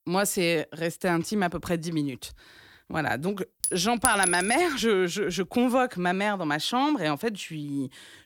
Moi, c'est rester intime à peu près 10 minutes. Voilà. Donc, j'en parle à ma mère, je, je, je convoque ma mère dans ma chambre et en fait, je lui,